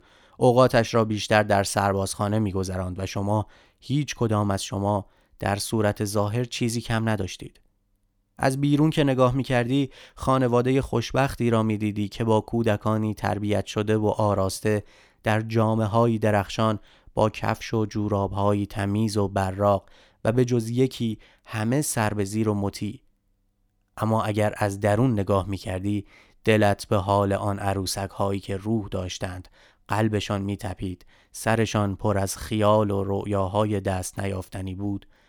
اوقاتش را بیشتر در سربازخانه می گذراند و شما هیچ کدام از شما در صورت ظاهر چیزی کم نداشتید از بیرون که نگاه می‌کردی خانواده خوشبختی را می دیدی که با کودکانی تربیت شده و آراسته در جامعه های درخشان با کفش و جوراب های تمیز و براق و به جز یکی همه سربزی و مطیع اما اگر از درون نگاه می‌کردی دلت به حال آن عروسک هایی که روح داشتند قلبشان می تپید، سرشان پر از خیال و رؤیاهای دست نیافتنی بود،